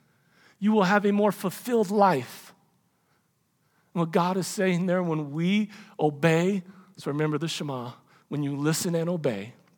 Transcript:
you will have a more fulfilled life. And what God is saying there when we obey, so remember the Shema, when you listen and obey.